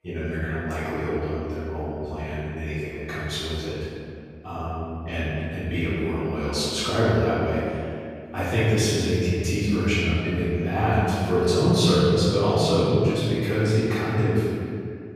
you know they're going to likely hold on to their mobile plan and anything that comes with it um, and and be a more loyal subscriber that way i think this is at ts version of doing that for its own service but also just because it kind of